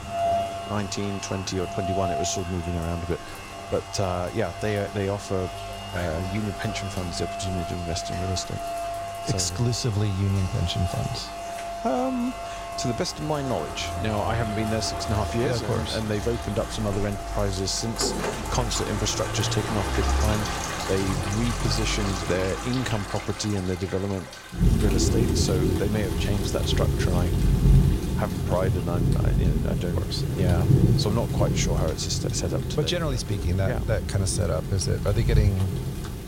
19, 20 or twenty-one. It was sort of moving around a bit, but uh, yeah, they uh, they offer. Uh, union pension funds the opportunity to invest in real estate so, exclusively. Union pension funds, um, to the best of my knowledge. Now I haven't been there six and a half years, yeah, of and, course. and they've opened up some other enterprises since concert infrastructure has taken off big time. They've repositioned their income property and their development real estate. So they may have changed that structure, and I haven't pride and I'm, I you know I don't. Of course, yeah. yeah, so I'm not quite sure how it's set up. to But generally but, speaking, that yeah. that kind of set up is it? Are they getting